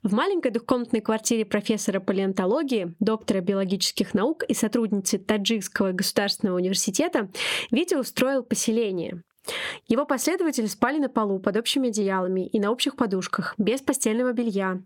В маленькой двухкомнатной квартире профессора палеонтологии, доктора биологических наук и сотрудницы Таджикского государственного университета Витя устроил поселение, его последователи спали на полу под общими одеялами и на общих подушках, без постельного белья.